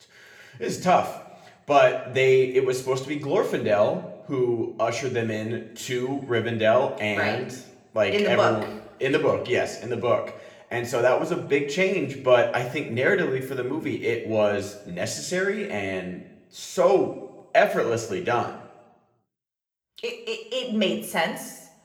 this is tough." But they it was supposed to be Glorfindel who ushered them in to Rivendell and right. like in the everyone book. in the book? Yes, in the book. And so that was a big change, but I think narratively for the movie, it was necessary and so effortlessly done. It, it, it made sense.